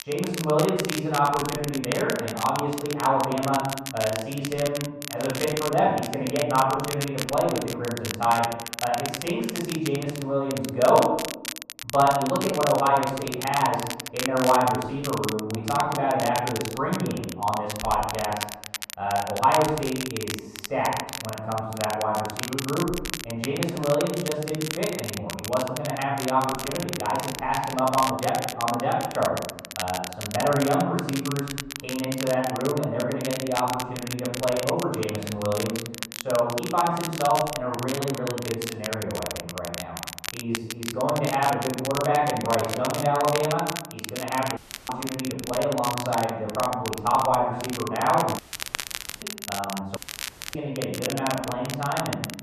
Jamison Williams sees an opportunity there, and obviously Alabama uh, sees him as a fit for them. He's going to get an opportunity to play with the Crimson Tide. Uh, it stinks to see Jamison Williams go. But you look at what Ohio State has in their wide receiver room. We talked about it after the spring game on this podcast. Uh, Ohio State is stacked when it comes to that wide receiver group, and Jamison Williams just didn't fit anymore. He wasn't going to have the opportunity. Guys had passed him up on the depth on the depth chart. Uh, some better young receivers came into that room, and they're going to get the opportunity to play over Jamison Williams. So he finds himself in a really, really good scenario, I think, right now. He's, he's going to have a good quarterback in Bryce Young at Alabama. He's going to have the opportunity to play alongside their probably top wide receiver now in John Um, so going to get a good amount of playing time. And,